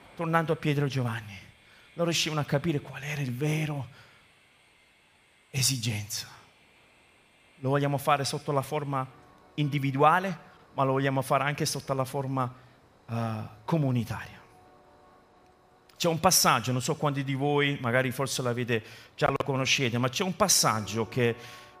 tornando a Pietro e Giovanni, loro riuscivano a capire qual era il vero esigenza. Lo vogliamo fare sotto la forma individuale, ma lo vogliamo fare anche sotto la forma uh, comunitaria. C'è un passaggio, non so quanti di voi, magari forse la avete, già lo conoscete, ma c'è un passaggio che